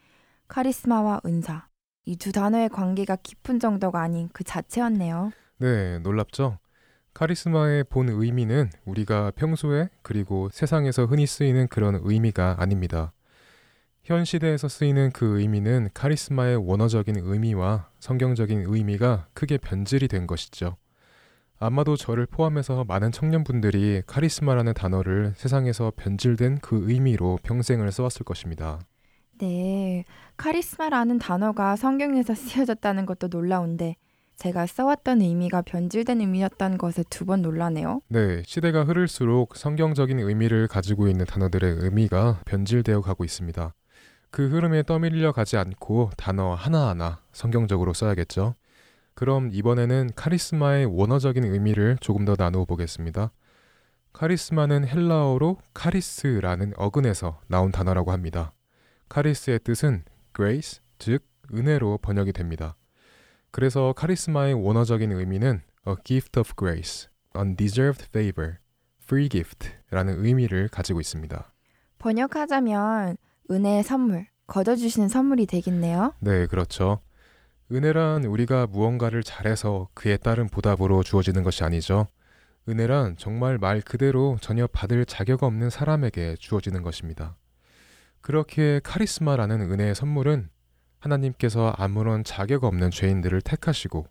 카리스마와 은사. 이두 단어의 관계가 깊은 정도가 아닌 그 자체였네요. 네, 놀랍죠? 카리스마의 본 의미는 우리가 평소에 그리고 세상에서 흔히 쓰이는 그런 의미가 아닙니다. 현 시대에서 쓰이는 그 의미는 카리스마의 원어적인 의미와 성경적인 의미가 크게 변질이 된 것이죠. 아마도 저를 포함해서 많은 청년분들이 카리스마라는 단어를 세상에서 변질된 그 의미로 평생을 써왔을 것입니다. 네. 카리스마라는 단어가 성경에서 쓰여졌다는 것도 놀라운데, 제가 써왔던 의미가 변질된 의미였다는 것에 두번 놀라네요. 네, 시대가 흐를수록 성경적인 의미를 가지고 있는 단어들의 의미가 변질되어 가고 있습니다. 그 흐름에 떠밀려 가지 않고 단어 하나하나 성경적으로 써야겠죠. 그럼 이번에는 카리스마의 원어적인 의미를 조금 더 나누어 보겠습니다. 카리스마는 헬라어로 카리스라는 어근에서 나온 단어라고 합니다. 카리스의 뜻은 grace 즉 은혜로 번역이 됩니다. 그래서 카리스마의 원어적인 의미는 a gift of grace, undeserved favor, free gift 라는 의미를 가지고 있습니다. 번역하자면 은혜의 선물, 거둬주시는 선물이 되겠네요. 네, 그렇죠. 은혜란 우리가 무언가를 잘해서 그에 따른 보답으로 주어지는 것이 아니죠. 은혜란 정말 말 그대로 전혀 받을 자격 없는 사람에게 주어지는 것입니다. 그렇게 카리스마라는 은혜의 선물은 하나님께서 아무런 자격 없는 죄인들을 택하시고